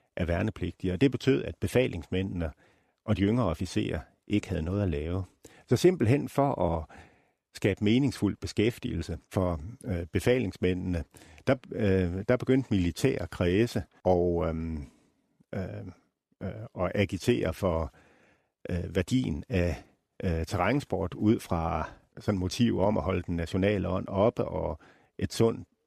af værnepligtige, og det betød, at befalingsmændene og de yngre officerer ikke havde noget at lave. Så simpelthen for at skabe meningsfuld beskæftigelse for øh, befalingsmændene, der, øh, der begyndte militær at og, øh, øh, øh, og agitere for værdien af terrænsport ud fra sådan et motiv om at holde den nationale ånd oppe og et sundt,